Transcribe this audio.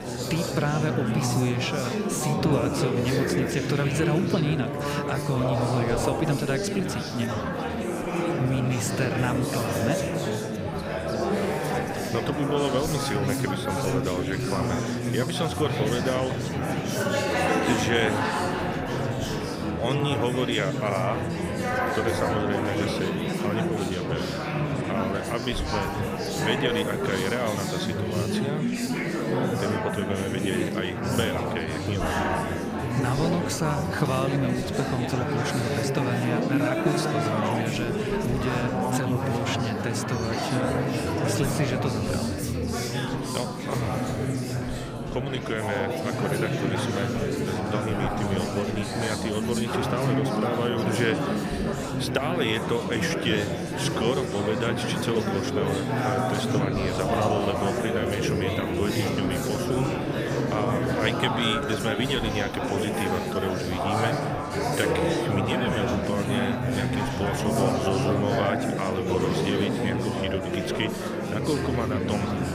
ty práve opisuješ situáciu v nemocniciach, ktorá vyzerá úplne inak, ako oni hovoria. Ja sa opýtam teda explicitne. Minister nám klame? No to by bolo veľmi silné, keby som povedal, že klame. Ja by som skôr povedal, že oni hovoria A, ktoré samozrejme, že sedí, ale nepovedia B. Ale aby sme vedeli, aká je reálna tá situácia, tak my potrebujeme vedieť aj B, aké je, nielen A. Navonok sa chválime úspechom celoplošného testovania. Rakúsko zvažuje, že bude celoplošne testovať... Myslíš si, že to zabral? No, komunikujeme ako redaktori sme s mnohými tými odborníkmi a tí odborníci stále rozprávajú, že Stále je to ešte skoro povedať, či celoplošné testovanie zabralo, lebo pri najmenšom je tam dvojtyžňový posun. A aj keby sme videli nejaké pozitíva, ktoré už vidíme, tak my nevieme úplne nejakým spôsobom zozumovať alebo rozdeliť nejako chirurgicky, nakoľko má na tom